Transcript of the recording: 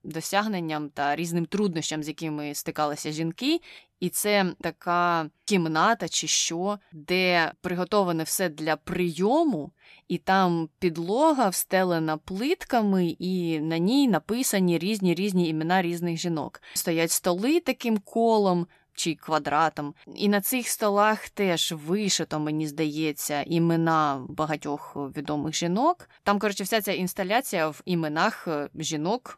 досягненням та різним труднощам, з якими стикалися жінки. І це така кімната, чи що, де приготоване все для прийому, і там підлога встелена плитками, і на ній написані різні різні імена різних жінок. Стоять столи таким колом чи квадратом. І на цих столах теж вишито, мені здається, імена багатьох відомих жінок. Там, коротше, вся ця інсталяція в іменах жінок,